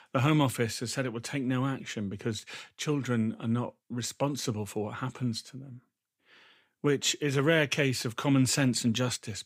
the home office has said it will take no action because children are not responsible for what happens to them which is a rare case of common sense and